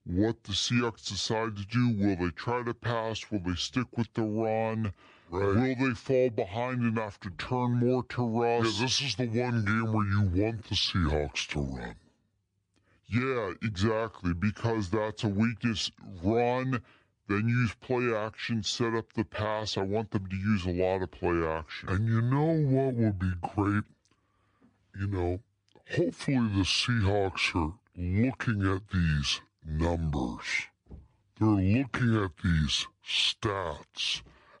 What the Seahawks decide to do? Will they try to pass? Will they stick with the run? Right. Will they fall behind and have to turn more to Russ? Yeah, this is the one game where you want the Seahawks to run. Yeah, exactly, because that's a weakness. Run, then use play action, set up the pass. I want them to use a lot of play action. And you know what would be great? You know, hopefully the Seahawks are looking at these numbers, they're looking at these stats,